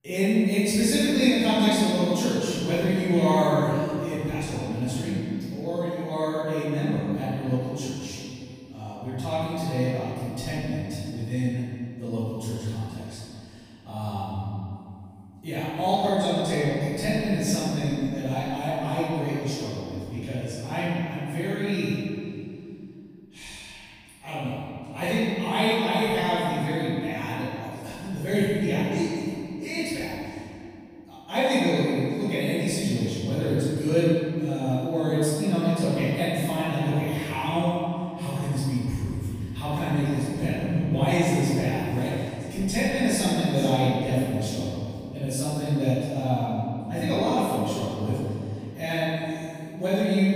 in, in specifically in the context of the local church, whether you yeah. are in pastoral ministry or you are a member at your local church, uh, we are talking today about contentment within the local church context. Um, yeah, all cards on the table. Contentment is something that I I I greatly struggle with because I'm I'm very I don't know i think I, I have the very bad uh, the very yeah it, it, it's bad i have the ability to look at any situation whether it's good uh, or it's you know it's okay and find like okay how how can this be improved how can i make this better why is this bad right contentment yeah. is something that i definitely struggle with and it's something that um, i think a lot of folks struggle with and whether you